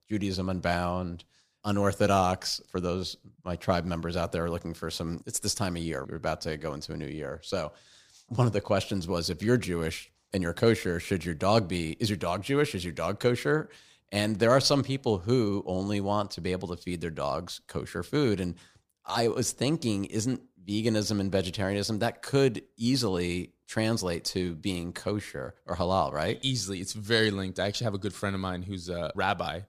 judaism unbound unorthodox for those my tribe members out there are looking for some it's this time of year we're about to go into a new year so one of the questions was if you're jewish and you're kosher should your dog be is your dog jewish is your dog kosher and there are some people who only want to be able to feed their dogs kosher food and i was thinking isn't Veganism and vegetarianism, that could easily translate to being kosher or halal, right? Easily. It's very linked. I actually have a good friend of mine who's a rabbi.